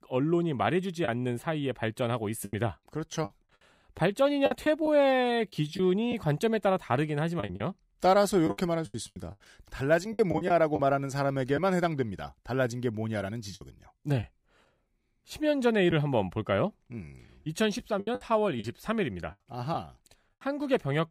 언론이 말해주지 않는 사이에 발전하고 있습니다. 그렇죠. 발전이냐 퇴보의 기준이 관점에 따라 다르긴 하지만요. 따라서 이렇게 말할 수 있습니다. 달라진 게 뭐냐라고 말하는 사람에게만 해당됩니다. 달라진 게 뭐냐라는 지적은요. 네. 10년 전의 일을 한번 볼까요? 음... 2013년 4월 23일입니다. 아하. 한국의 병역